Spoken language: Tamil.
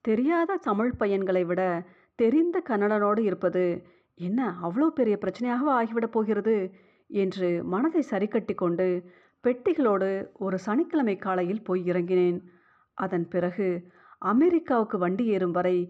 தெரியாத தமிழ் பையன்களை விட தெரிந்த கன்னடனோடு இருப்பது என்ன அவ்வளோ பெரிய பிரச்சனையாக ஆகிவிடப் போகிறது என்று மனதை சரி கொண்டு பெட்டிகளோடு ஒரு சனிக்கிழமை காலையில் போய் இறங்கினேன் அதன் பிறகு அமெரிக்காவுக்கு வண்டி ஏறும் வரை